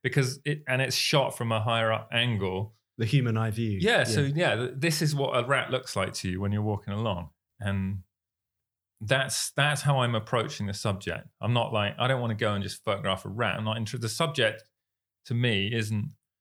because it and it's shot from a higher up angle the human eye view yeah so yeah, yeah this is what a rat looks like to you when you're walking along and that's that's how i'm approaching the subject i'm not like i don't want to go and just photograph a rat i'm not interested the subject to me isn't